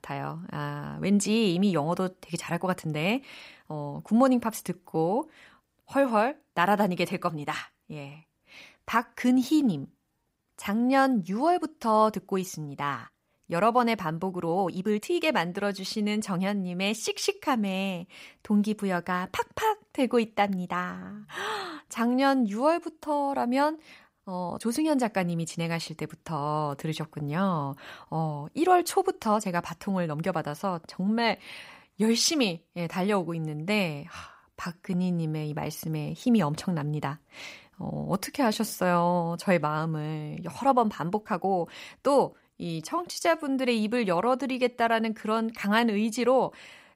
아, 왠지 이미 영어도 되게 잘할 것 같은데, 어, 굿모닝 팝스 듣고, 헐헐, 날아다니게 될 겁니다. 예. 박근희님, 작년 6월부터 듣고 있습니다. 여러 번의 반복으로 입을 트이게 만들어주시는 정현님의 씩씩함에 동기부여가 팍팍 되고 있답니다. 작년 6월부터라면, 어, 조승현 작가님이 진행하실 때부터 들으셨군요. 어, 1월 초부터 제가 바통을 넘겨받아서 정말 열심히 달려오고 있는데, 박근희님의 이 말씀에 힘이 엄청납니다. 어, 어떻게 하셨어요? 저의 마음을 여러 번 반복하고, 또, 이 청취자분들의 입을 열어드리겠다라는 그런 강한 의지로